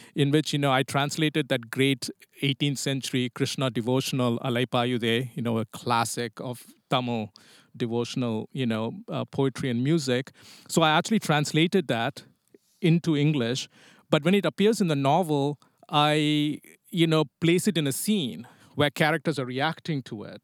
in which you know I translated that great 18th century Krishna devotional Alay you know, a classic of. Tamil, devotional, you know, uh, poetry and music. So I actually translated that into English. But when it appears in the novel, I, you know, place it in a scene where characters are reacting to